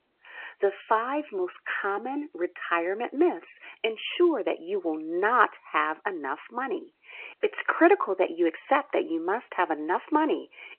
The five most common retirement myths ensure that you will not have enough money. It's critical that you accept that you must have enough money